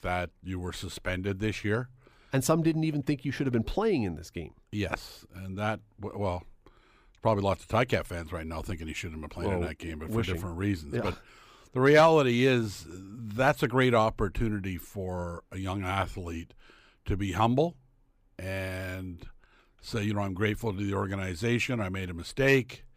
that you were suspended this year and some didn't even think you should have been playing in this game yes and that well Probably lots of cat fans right now thinking he shouldn't have been playing well, in that game, but wishing. for different reasons. Yeah. But the reality is that's a great opportunity for a young athlete to be humble and say, you know, I'm grateful to the organization. I made a mistake